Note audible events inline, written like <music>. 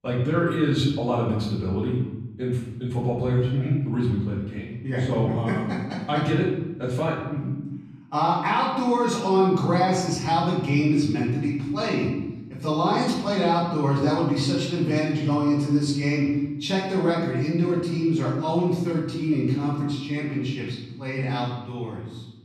Like, there is a lot of instability in f- in football players, mm-hmm. the reason we play the game. Yeah. So um, <laughs> I get it. That's fine. Mm-hmm. Uh, outdoors on grass is how the game is meant to be played. If the Lions played outdoors, that would be such an advantage going into this game. Check the record indoor teams are 0 and 13 in conference championships played outdoors.